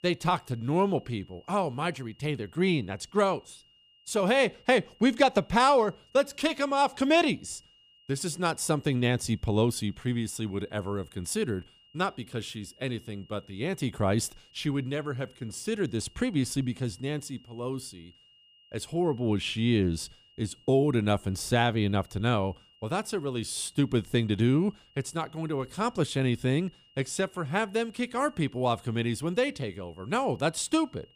they talk to normal people. Oh, Marjorie Taylor Green, that's gross. So, hey, hey, we've got the power. Let's kick them off committees. This is not something Nancy Pelosi previously would ever have considered, not because she's anything but the Antichrist. She would never have considered this previously because Nancy Pelosi, as horrible as she is, is old enough and savvy enough to know. Well, that's a really stupid thing to do. It's not going to accomplish anything except for have them kick our people off committees when they take over. No, that's stupid.